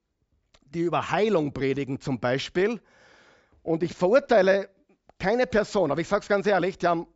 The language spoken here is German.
die über Heilung predigen zum Beispiel. Und ich verurteile keine Person, aber ich sage es ganz ehrlich, die haben